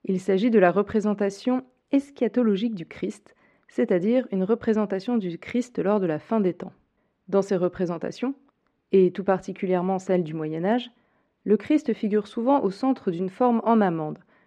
Il s'agit de la représentation eschatologique du Christ, c'est-à-dire une représentation du Christ lors de la fin des temps. Dans ces représentations, et tout particulièrement celle du Moyen Âge, le Christ figure souvent au centre d'une forme en amande,